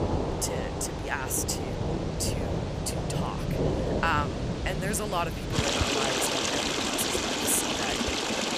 to to be asked to to to talk. Um, and there's a lot of people in our lives and everyone else's lives that